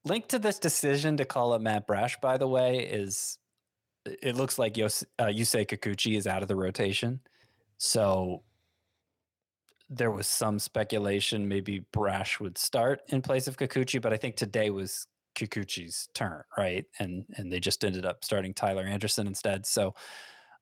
Linked to this decision to call up Matt Brash, by the way, is it looks like Yose, uh, Yusei Kikuchi is out of the rotation, so there was some speculation maybe brash would start in place of kikuchi but i think today was kikuchi's turn right and and they just ended up starting tyler anderson instead so